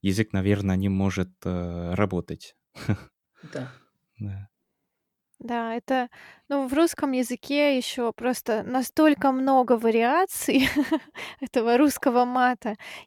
язык, наверное, не может э, работать. Да. Да, это ну, в русском языке еще просто настолько много вариаций этого русского мата.